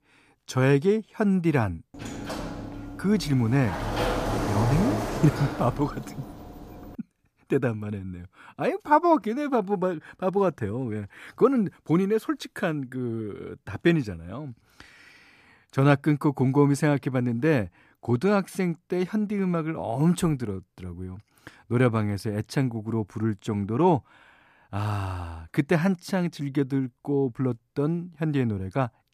저에게 현디란 그 질문에 연예인이라는 바보 같은 대답만 했네요. 아, 유 바보, 걔네 바보, 바보 같아요. 예. 그거는 본인의 솔직한 그 답변이잖아요. 전화 끊고 공곰이 생각해봤는데. 고등학생 때 현디 음악을 엄청 들었더라고요 노래방에서 애창곡으로 부를 정도로 아 그때 한창 즐겨 듣고 불렀던 현디의 노래가